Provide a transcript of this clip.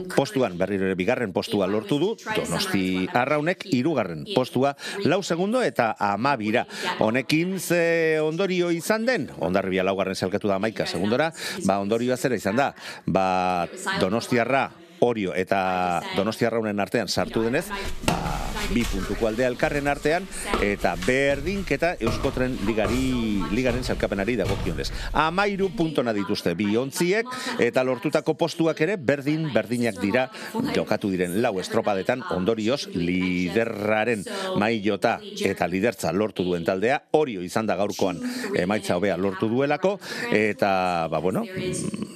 postuan berriro ere bigarren postua lortu du Donosti Arraunek hirugarren postua lau segundo eta amabira. Honekin ze ondorio izan den Hondarribia laugarren zelkatu da 11 segundora, ba ondorioa zera izan da. Ba Donostiarra Orio eta Donostia artean sartu denez, ba, bi puntuko aldea elkarren artean, eta berdin eta Euskotren ligari, ligaren salkapenari dagokionez. kionez. Amairu puntu biontziek bi ontziek, eta lortutako postuak ere berdin, berdinak dira, gaukatu diren lau estropadetan, ondorioz liderraren maillota eta lidertza lortu duen taldea, Orio izan da gaurkoan maitza hobea lortu duelako, eta, ba, bueno,